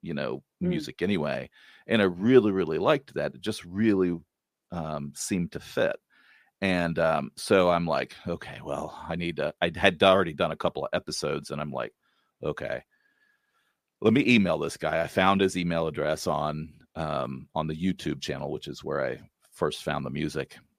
you know, mm. music anyway. And I really, really liked that. It just really um, seemed to fit. And um, so I'm like, okay, well, I need to. I had already done a couple of episodes, and I'm like, okay, let me email this guy. I found his email address on um, on the YouTube channel, which is where I first found the music.